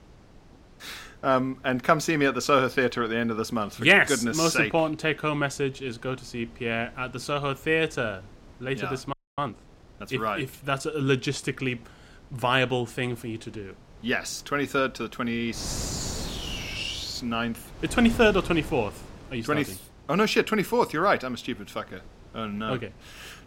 um, and come see me at the Soho Theatre at the end of this month for yes, goodness most sake. important take home message is go to see Pierre at the Soho Theatre later yeah, this month that's if, right if that's a logistically viable thing for you to do yes 23rd to the 26th 9th the 23rd or 24th are you oh no shit 24th you're right I'm a stupid fucker oh no